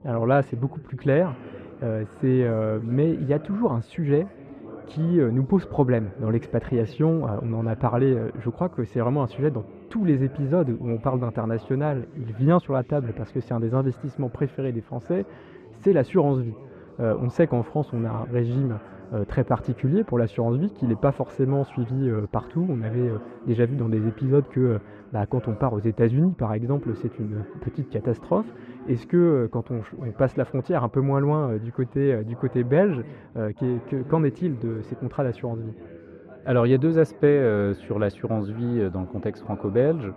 Alors là, c'est beaucoup plus clair. Euh, c'est, euh, mais il y a toujours un sujet qui euh, nous pose problème dans l'expatriation. Euh, on en a parlé. Je crois que c'est vraiment un sujet dans tous les épisodes où on parle d'international, il vient sur la table parce que c'est un des investissements préférés des Français, c'est l'assurance-vie. Euh, on sait qu'en France, on a un régime euh, très particulier pour l'assurance-vie qui n'est pas forcément suivi euh, partout. On avait euh, déjà vu dans des épisodes que euh, bah, quand on part aux États-Unis, par exemple, c'est une petite catastrophe. Est-ce que euh, quand on, on passe la frontière un peu moins loin euh, du, côté, euh, du côté belge, euh, qu'est, que, qu'en est-il de ces contrats d'assurance-vie alors il y a deux aspects sur l'assurance vie dans le contexte franco-belge.